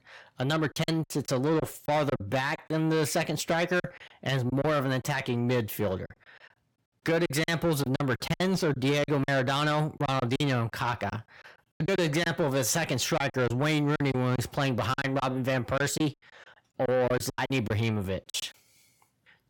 A number 10 sits a little farther back than the second striker and is more of an attacking midfielder. Good examples of number 10s are Diego Maradona, Ronaldinho, and Kaká. A good example of a second striker is Wayne Rooney when he's playing behind Robin van Persie or Zlatan Ibrahimović.